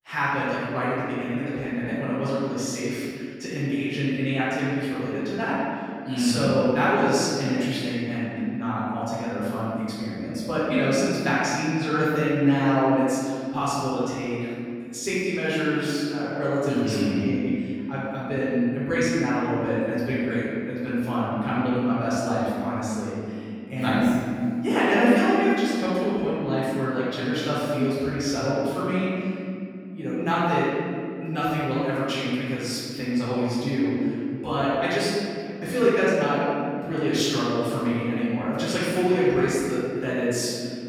Happened like right at the beginning of the pandemic when it wasn't really safe to engage in any activities related to that. Mm. So that was an interesting and not altogether fun experience. But you know, since vaccines are a thing now and it's possible to take safety measures, uh, relatively mm-hmm. speaking, I've, I've been embracing that a little bit and it's been great. It's been fun. I'm kind of living my best life, honestly. And nice. yeah, and I feel like I've just come to a point in life where like gender stuff feels pretty settled for me you know not that nothing will ever change because things always do but i just i feel like that's not really a struggle for me anymore i've just like fully embraced the that it's